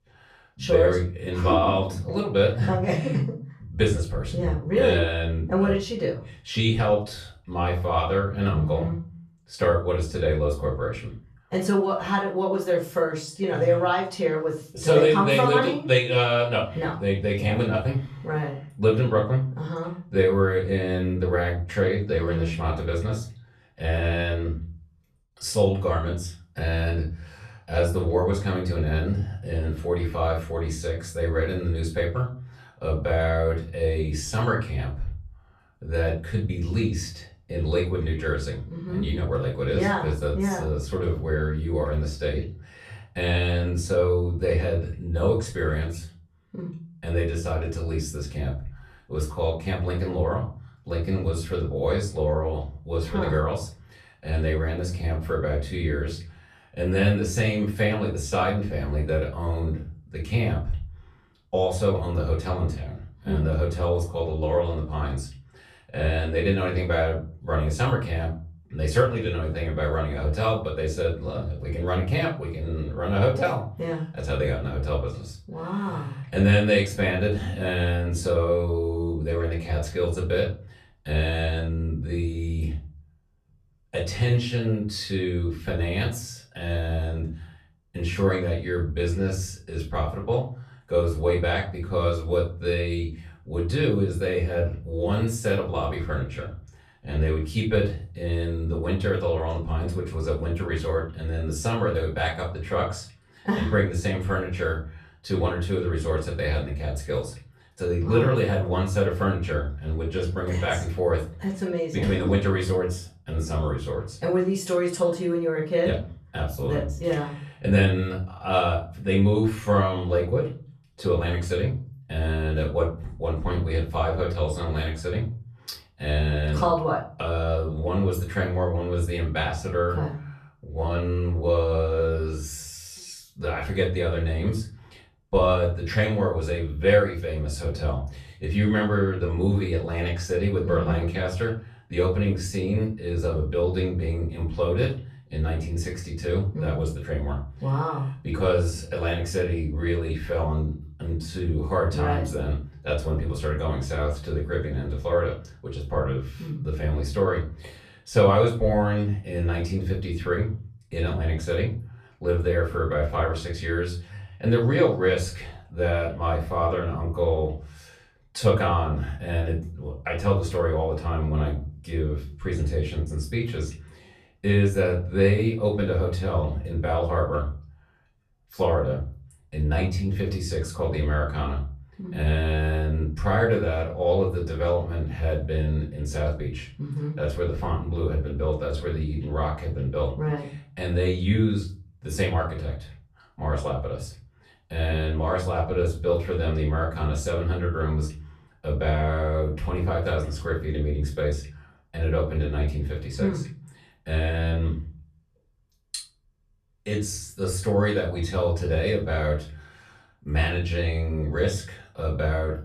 Short. Very involved a little bit. okay. business person. Yeah, really. And, and what uh, did she do? She helped my father and uncle mm-hmm. start what is today Lowe's Corporation. And so what how did what was their first, you know, they arrived here with did so they, they come they from lived, money? They uh, no. No. They they came yeah. with nothing. Right. Lived in Brooklyn. Uh-huh. They were in the rag trade, they mm-hmm. were in the Shimata business and sold garments and as the war was coming to an end in 45, 46, they read in the newspaper about a summer camp that could be leased in Lakewood, New Jersey. Mm-hmm. And you know where Lakewood is, because yeah. that's yeah. uh, sort of where you are in the state. And so they had no experience mm-hmm. and they decided to lease this camp. It was called Camp Lincoln Laurel. Lincoln was for the boys, Laurel was for huh. the girls. And they ran this camp for about two years. And then the same family, the Sidon family that owned the camp, also owned the hotel in town. Hmm. And the hotel was called the Laurel and the Pines. And they didn't know anything about running a summer camp. And they certainly didn't know anything about running a hotel, but they said, look, if we can run a camp, we can run a hotel. Yeah. That's how they got in the hotel business. Wow. And then they expanded. And so they were in the Catskills a bit. And the. Attention to finance and ensuring that your business is profitable goes way back because what they would do is they had one set of lobby furniture. and they would keep it in the winter at the Lower on the Pines, which was a winter resort. And then the summer they would back up the trucks and bring the same furniture to one or two of the resorts that they had in the Catskills. So they wow. literally had one set of furniture and would just bring it that's, back and forth. That's amazing between the winter resorts and the summer resorts. And were these stories told to you when you were a kid? Yeah, absolutely. That's, yeah. And then uh, they moved from Lakewood to Atlantic City, and at what one point we had five hotels in Atlantic City. And called what? Uh, one was the Tremor. One was the Ambassador. Okay. One was the, I forget the other names. But the Tremor was a very famous hotel. If you remember the movie Atlantic City with mm-hmm. Burt Lancaster, the opening scene is of a building being imploded in 1962. Mm-hmm. That was the Tremor. Wow! Because Atlantic City really fell in, into hard times right. then. That's when people started going south to the Caribbean and to Florida, which is part of mm-hmm. the family story. So I was born in 1953 in Atlantic City. Lived there for about five or six years, and the real risk that my father and uncle took on, and it, I tell the story all the time when I give presentations and speeches, is that they opened a hotel in Bal Harbour, Florida, in 1956 called the Americana. Mm-hmm. And prior to that, all of the development had been in South Beach. Mm-hmm. That's where the Fontainebleau had been built. That's where the Eden Rock had been built. Right, and they used the same architect, Morris Lapidus. And Morris Lapidus built for them the Americana 700 rooms, about 25,000 square feet of meeting space, and it opened in 1956. Mm. And it's the story that we tell today about managing risk, about